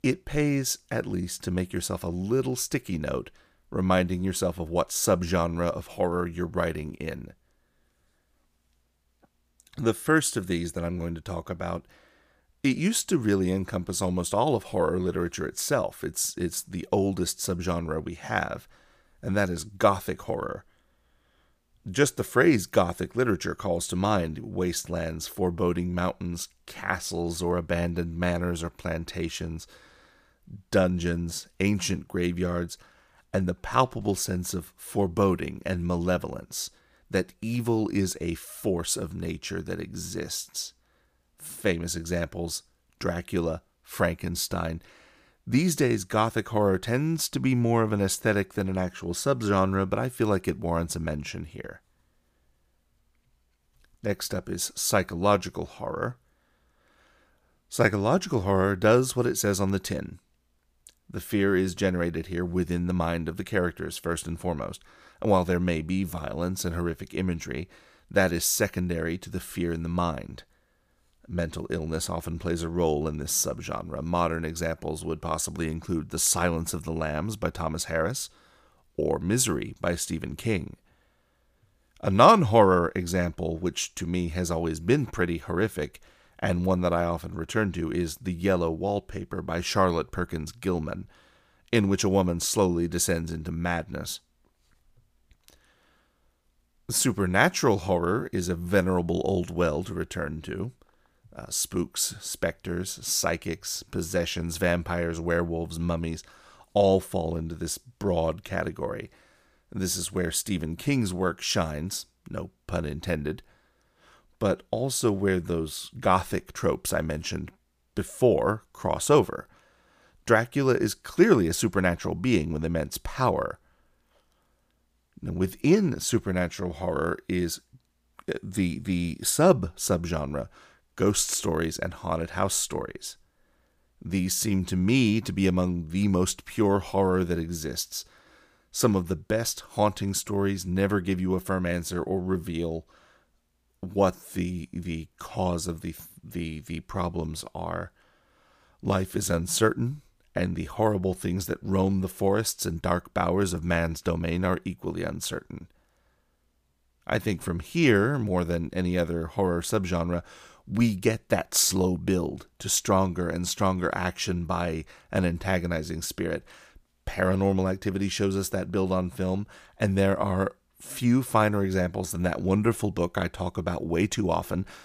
pays at least to make yourself a little sticky note, reminding yourself of what subgenre of horror you're writing in. The first of these that I'm going to talk about it used to really encompass almost all of horror literature itself it's it's the oldest subgenre we have and that is gothic horror just the phrase gothic literature calls to mind wastelands foreboding mountains castles or abandoned manors or plantations dungeons ancient graveyards and the palpable sense of foreboding and malevolence that evil is a force of nature that exists. Famous examples Dracula, Frankenstein. These days, gothic horror tends to be more of an aesthetic than an actual subgenre, but I feel like it warrants a mention here. Next up is psychological horror. Psychological horror does what it says on the tin the fear is generated here within the mind of the characters first and foremost and while there may be violence and horrific imagery that is secondary to the fear in the mind mental illness often plays a role in this subgenre modern examples would possibly include the silence of the lambs by thomas harris or misery by stephen king a non-horror example which to me has always been pretty horrific and one that I often return to is The Yellow Wallpaper by Charlotte Perkins Gilman, in which a woman slowly descends into madness. Supernatural horror is a venerable old well to return to. Uh, spooks, specters, psychics, possessions, vampires, werewolves, mummies all fall into this broad category. This is where Stephen King's work shines, no pun intended. But also, where those gothic tropes I mentioned before cross over, Dracula is clearly a supernatural being with immense power. Now within supernatural horror is the the sub subgenre, ghost stories, and haunted house stories. These seem to me to be among the most pure horror that exists. Some of the best haunting stories never give you a firm answer or reveal what the the cause of the the the problems are life is uncertain and the horrible things that roam the forests and dark bowers of man's domain are equally uncertain I think from here more than any other horror subgenre we get that slow build to stronger and stronger action by an antagonizing spirit Paranormal activity shows us that build on film and there are few finer examples than that wonderful book i talk about way too often